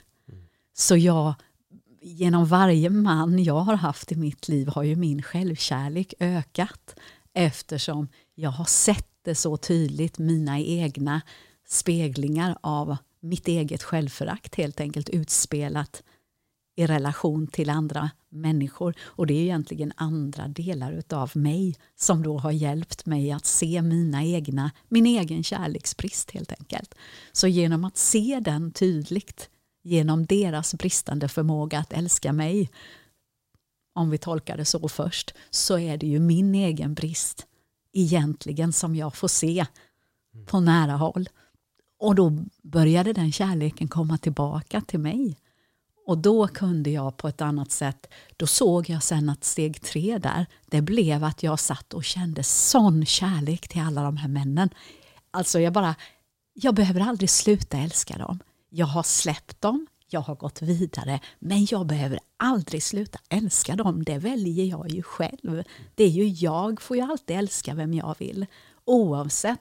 Så jag, genom varje man jag har haft i mitt liv har ju min självkärlek ökat eftersom jag har sett det är så tydligt, mina egna speglingar av mitt eget självförakt helt enkelt utspelat i relation till andra människor och det är egentligen andra delar av mig som då har hjälpt mig att se mina egna min egen kärleksbrist helt enkelt. Så genom att se den tydligt genom deras bristande förmåga att älska mig om vi tolkar det så först, så är det ju min egen brist egentligen som jag får se på nära håll. Och då började den kärleken komma tillbaka till mig. Och då kunde jag på ett annat sätt, då såg jag sen att steg tre där det blev att jag satt och kände sån kärlek till alla de här männen. Alltså jag bara, jag behöver aldrig sluta älska dem. Jag har släppt dem. Jag har gått vidare, men jag behöver aldrig sluta älska dem. det väljer Jag ju själv det är ju jag, får ju alltid älska vem jag vill,